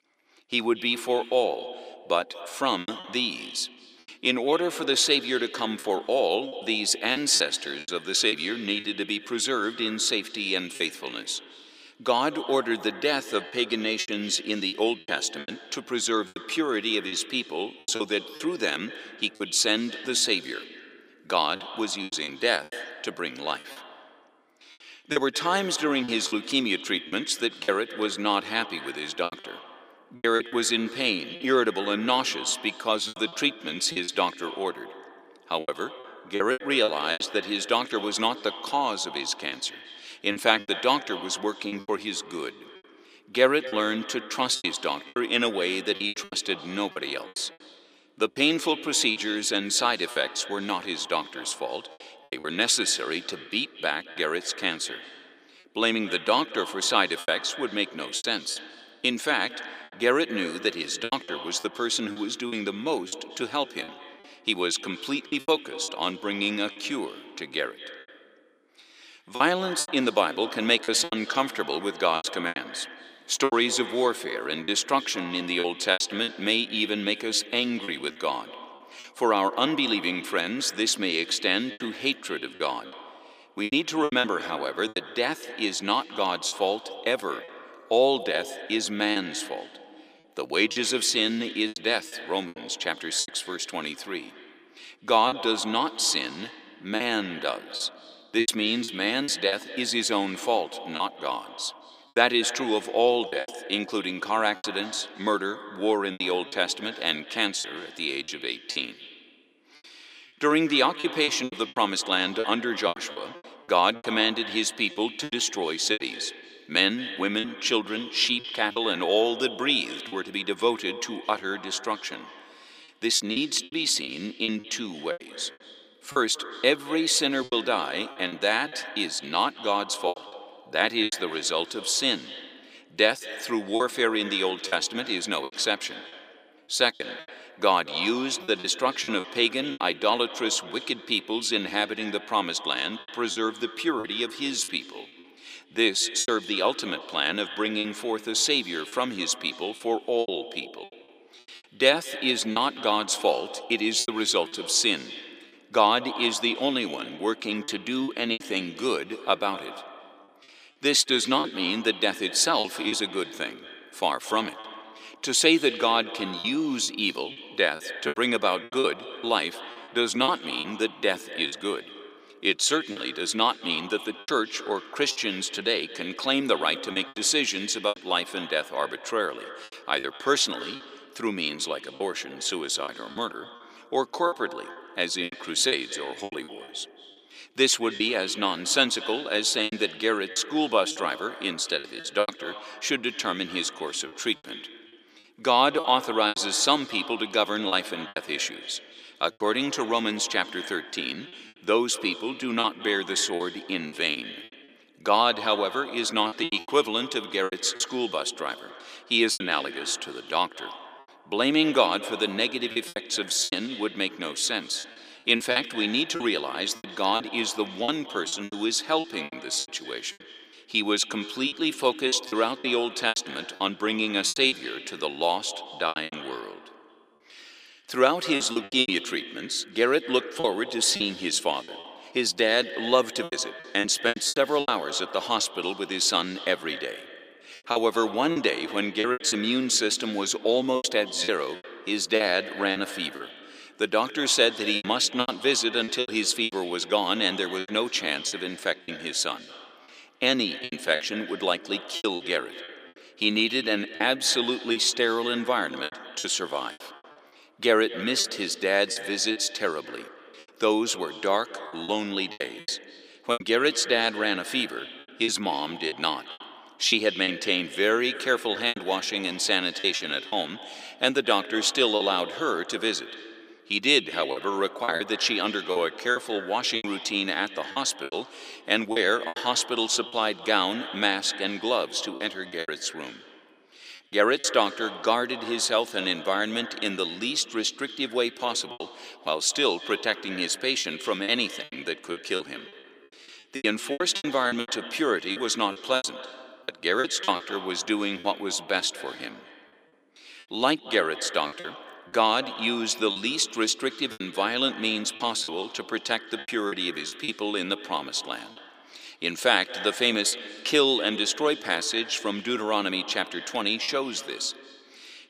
He would be for all, but from these. In order for the Savior to come for all, these ancestors of the Savior needed to be preserved in safety and faithfulness. God ordered the death of pagan nations in the Old Testament to preserve the purity of his people so that through them he could send the Savior. God was using death to bring life. There were times during his leukemia treatments that Garrett was not happy with his doctor. Garrett was in pain, irritable, and nauseous because of the treatments his doctor ordered. However, Garrett realized that his doctor was not the cause of his cancer. In fact, the doctor was working for his good. Garrett learned to trust his doctor in a way that he trusted nobody else. The painful procedures and side effects were not his doctor's fault. They were necessary to beat back Garrett's cancer. Blaming the doctor for side effects would make no sense. In fact, Garrett knew that his doctor was the person who was doing the most to help him. He was completely focused on bringing a cure to Garrett. Violence in the Bible can make us uncomfortable with God's commands. Stories of warfare and destruction in the Old Testament may even make us angry with God. For our unbelieving friends, this may extend to hatred of God. We need to remember, however, that death is not God's fault ever, all death is man's fault. The wages of sin is death, Romans chapter 6 verse 23. God does not sin, man does. This means man's death is his own fault, not God's. That is true of all death, including car accidents, murder, war in the Old Testament, and cancer at the age of 18. During the occupation of the promised land under Joshua, God commanded his people to destroy cities. Men, women, children, sheep, cattle, and all that breathed were to be devoted to utter destruction. This needs to be seen in two ways. First, every sinner will die, and that is not God's fault. That is the result of sin. Death through warfare in the Old Testament is no exception. Second, God used the destruction of pagan, idolatrous, wicked peoples inhabiting the Promised Land to preserve the purity of His people. This served the ultimate plan of bringing forth a Saviour from his people for all people. Death is not God's fault, it is the result of sin. God is the only one working to do anything good about it. This does not mean that death itself is a good thing. Far from it. To say that God can use evil, death, to bring about good, life, does not mean that death is good. It certainly does not mean that the Church or Christians today can claim the right to make decisions about life and death arbitrarily, either personally, through means like abortion, suicide, or murder, or corporately, as in Crusades or Holy Wars. This would be as nonsensical as saying that Garrett's school bus driver, instead of his doctor, should determine his course of treatment. God authorizes some people to govern life and death issues. According to Romans chapter 13, those people do not bear the sword in vain. God, however, is not the equivalent of Garrett's school bus driver. He is analogous to the doctor. Blaming God for the negative effects of sin would make no sense. In fact, we need to realize that God is the one person who is helping the situation. He was completely focused throughout the Old Testament on bringing a Savior to the lost, dying world. Throughout his leukemia treatments, Garrett looked forward to seeing his father. His dad loved to visit and spent several hours at the hospital with his son every day. However, one day when Garrett's immune system was almost at zero, his dad ran a fever. The doctor said that he must not visit until his fever was gone and there was no chance of infecting his son. Any infection would likely kill Garrett. He needed an absolutely sterile environment to survive. Garrett missed his dad's visits terribly. Those were dark, lonely days. When Garrett's dad ran a fever, his mom did not. She had maintained very careful hand washing and sanitation at home, and the doctor still allowed her to visit. He did, however, require that she undergo a careful washing routine at the hospital and wear a hospital-supplied gown, mask, and gloves to enter Garrett's room. Garrett's doctor guarded his health and environment in the least restrictive way possible while still protecting his patient from anything that could kill him. The enforced environment of purity was not pleasant, but Garrett's doctor was doing what was best for him. Like Garrett's doctor, god used the least restrictive and violent means possible to protect the purity of his people in the promised land in fact the famous kill and destroy passage from deuteronomy chapter 20 shows this